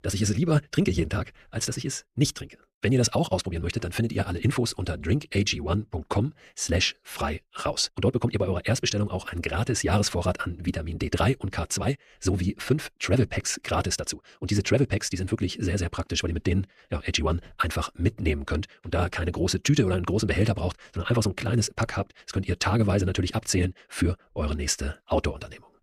dass ich es lieber trinke jeden Tag, als dass ich es nicht trinke. Wenn ihr das auch ausprobieren möchtet, dann findet ihr alle Infos unter drinkag1.com frei raus. Und dort bekommt ihr bei eurer Erstbestellung auch einen gratis Jahresvorrat an Vitamin D3 und K2 sowie fünf Travel Packs gratis dazu. Und diese Travel Packs, die sind wirklich sehr, sehr praktisch, weil ihr mit denen ja, AG1 einfach mitnehmen könnt und da keine große Tüte oder einen großen Behälter braucht, sondern einfach so ein kleines Pack habt, das könnt ihr tageweise natürlich abzählen für eure nächste Outdoor-Unternehmung.